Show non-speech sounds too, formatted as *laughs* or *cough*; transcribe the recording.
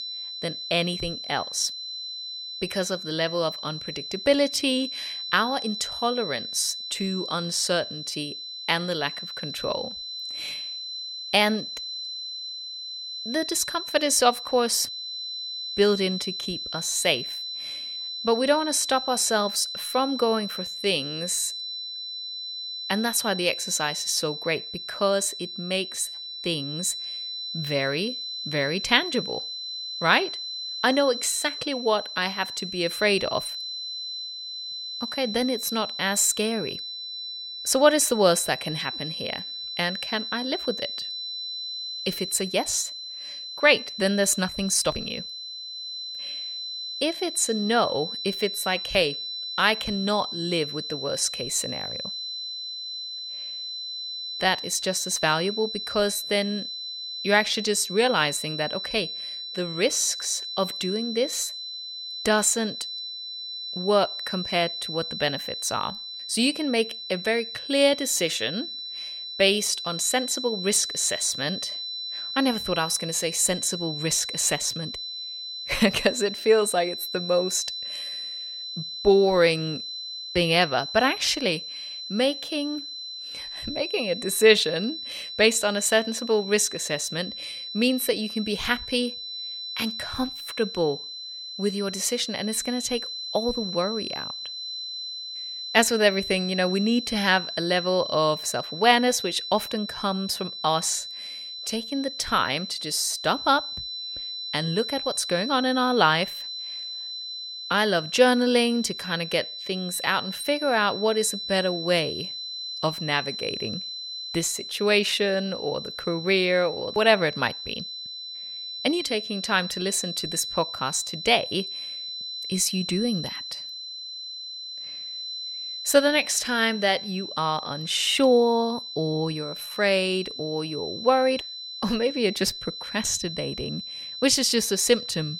than anything else, because of the level of unpredictability, our intolerance to uncertainty, and the lack of control. And the discomfort is, of course, built in to keep us safe, but we don't want to stop ourselves from going for things. And that's why the exercise is so great, because it makes things very, very tangible. Right? I know exactly what I have to be afraid of. Okay, then it's not as scary. So, what is the worst that can happen here? And can I live with it? If it's a yes, great, then there's nothing stopping you. If it's a no, if it's like, hey, I cannot live with the worst case scenario, that is just as valuable because then you're actually just realizing that, okay, the risks of doing this doesn't work compared to what the benefits are so you can make a very clear decision based on sensible risk assessment i never thought i was going to say sensible risk assessment *laughs* because it feels like it's the most boring thing ever but actually making making a decision based on a sensible risk assessment means that you can be happy and comfortable with your decision, and it's gonna take all the worry out. As with everything, you know, we need to have a level of self awareness, which often comes from us taking the time to just stop up and look at what's going on in our life. I love journaling to kind of get things out and figure out what is a better way of navigating this situation or the career or whatever it might be. And you're taking time to listen to this podcast today, is you doing that? So, the next time that you are unsure, or you're afraid, or you're worried, or maybe you're just procrastinating, which is just a symptom